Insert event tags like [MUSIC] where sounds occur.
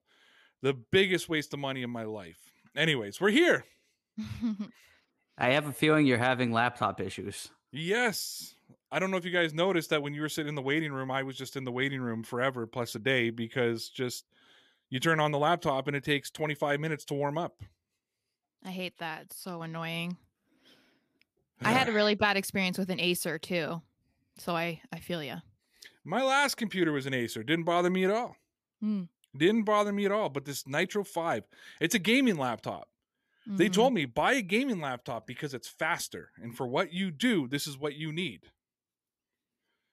The biggest waste of money in my life. Anyways, we're here. [LAUGHS] I have a feeling you're having laptop issues. Yes. I don't know if you guys noticed that when you were sitting in the waiting room, I was just in the waiting room forever plus a day because just you turn on the laptop and it takes 25 minutes to warm up. I hate that. It's so annoying. I had a really bad experience with an Acer too. So I, I feel you. My last computer was an Acer. Didn't bother me at all. Mm. Didn't bother me at all. But this Nitro 5, it's a gaming laptop. Mm. They told me buy a gaming laptop because it's faster. And for what you do, this is what you need.